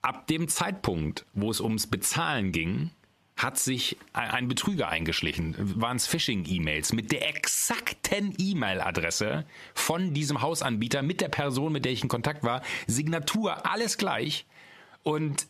Ab dem Zeitpunkt, wo es ums Bezahlen ging, hat sich ein Betrüger eingeschlichen, w- waren es Phishing-E-Mails mit der exakten E-Mail-Adresse von diesem Hausanbieter mit der Person, mit der ich in Kontakt war, Signatur, alles gleich und